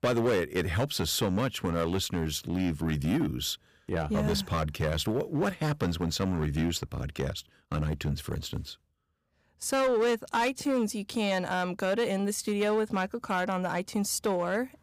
by the way, it, it helps us so much when our listeners leave reviews yeah. of yeah. this podcast. W- what happens when someone reviews the podcast on iTunes, for instance? So, with iTunes, you can um, go to "In the Studio with Michael Card" on the iTunes Store,